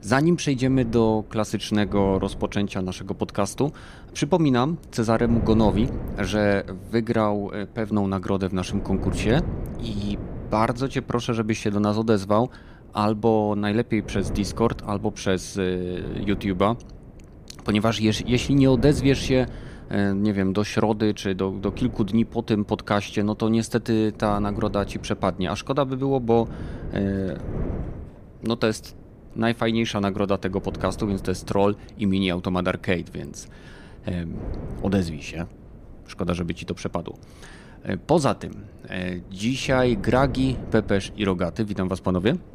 Zanim przejdziemy do klasycznego rozpoczęcia naszego podcastu, przypominam Cezaremu Gonowi, że wygrał pewną nagrodę w naszym konkursie i bardzo cię proszę, żebyś się do nas odezwał albo najlepiej przez Discord, albo przez YouTube'a, Ponieważ je, jeśli nie odezwiesz się, nie wiem, do środy, czy do, do kilku dni po tym podcaście, no to niestety ta nagroda ci przepadnie. A szkoda by było, bo no to jest najfajniejsza nagroda tego podcastu, więc to jest troll i mini automat Arcade, więc odezwij się. Szkoda, żeby ci to przepadło. Poza tym dzisiaj Gragi Pepesz i Rogaty. Witam was, panowie.